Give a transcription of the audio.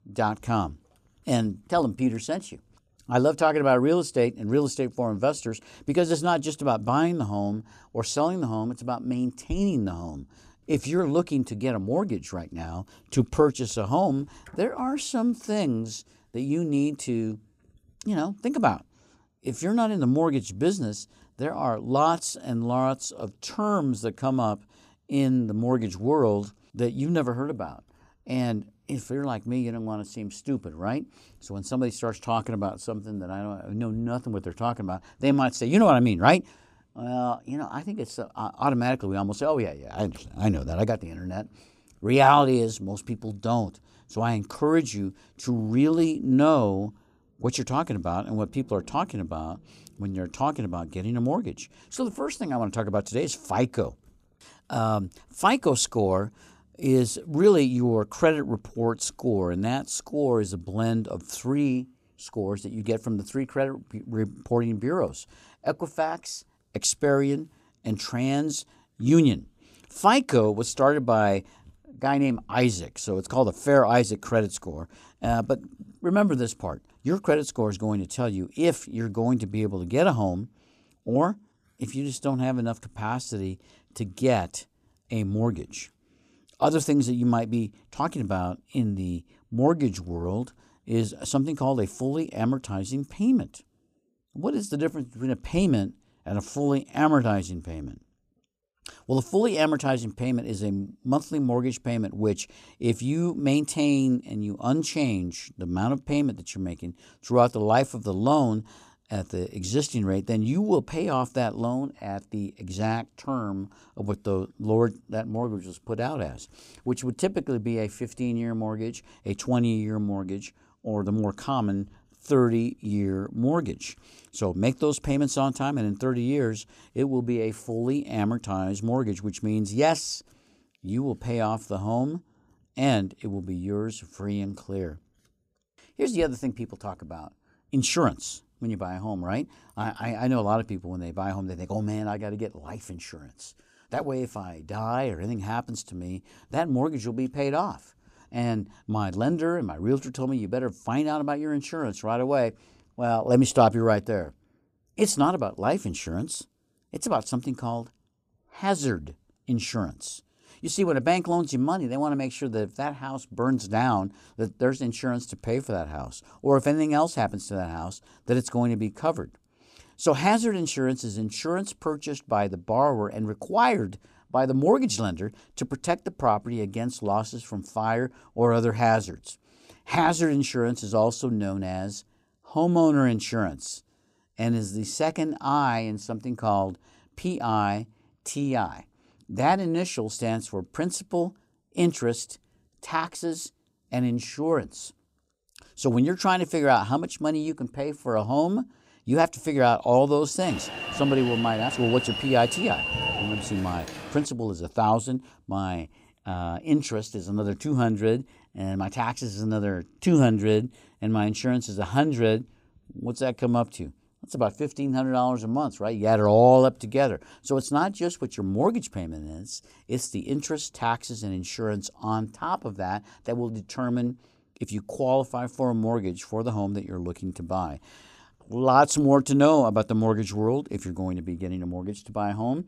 and tell them Peter sent you. I love talking about real estate and real estate for investors because it's not just about buying the home or selling the home, it's about maintaining the home. If you're looking to get a mortgage right now to purchase a home, there are some things that you need to, you know, think about. If you're not in the mortgage business, there are lots and lots of terms that come up in the mortgage world that you've never heard about and if you're like me you don't want to seem stupid right so when somebody starts talking about something that i don't I know nothing what they're talking about they might say you know what i mean right well you know i think it's uh, automatically we almost say oh yeah yeah I, I know that i got the internet reality is most people don't so i encourage you to really know what you're talking about and what people are talking about when you're talking about getting a mortgage. So, the first thing I want to talk about today is FICO. Um, FICO score is really your credit report score, and that score is a blend of three scores that you get from the three credit re- reporting bureaus Equifax, Experian, and TransUnion. FICO was started by a guy named Isaac, so it's called a Fair Isaac credit score. Uh, but remember this part. Your credit score is going to tell you if you're going to be able to get a home or if you just don't have enough capacity to get a mortgage. Other things that you might be talking about in the mortgage world is something called a fully amortizing payment. What is the difference between a payment and a fully amortizing payment? Well a fully amortizing payment is a monthly mortgage payment which, if you maintain and you unchange the amount of payment that you're making throughout the life of the loan at the existing rate, then you will pay off that loan at the exact term of what the Lord, that mortgage was put out as, which would typically be a 15year mortgage, a 20year mortgage, or the more common, 30 year mortgage. So make those payments on time, and in 30 years, it will be a fully amortized mortgage, which means yes, you will pay off the home and it will be yours free and clear. Here's the other thing people talk about insurance when you buy a home, right? I, I know a lot of people when they buy a home, they think, oh man, I got to get life insurance. That way, if I die or anything happens to me, that mortgage will be paid off and my lender and my realtor told me you better find out about your insurance right away. Well, let me stop you right there. It's not about life insurance. It's about something called hazard insurance. You see, when a bank loans you money, they want to make sure that if that house burns down, that there's insurance to pay for that house or if anything else happens to that house, that it's going to be covered. So hazard insurance is insurance purchased by the borrower and required by the mortgage lender to protect the property against losses from fire or other hazards. Hazard insurance is also known as homeowner insurance and is the second i in something called PITI. That initial stands for principal, interest, taxes and insurance. So when you're trying to figure out how much money you can pay for a home, you have to figure out all those things. Somebody will might ask, "Well, what's your PITI?" Well, let me see, my principal is $1,000, my uh, interest is another 200 and my taxes is another 200 and my insurance is 100 What's that come up to? That's about $1,500 a month, right? You add it all up together. So it's not just what your mortgage payment is, it's the interest, taxes, and insurance on top of that that will determine if you qualify for a mortgage for the home that you're looking to buy. Lots more to know about the mortgage world if you're going to be getting a mortgage to buy a home.